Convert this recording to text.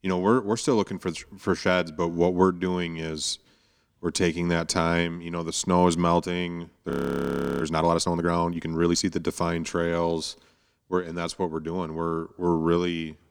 you know, we're, we're still looking for, for sheds, but what we're doing is we're taking that time. You know, the snow is melting, there's not a lot of snow on the ground. You can really see the defined trails. We're, and that's what we're doing. We're, we're really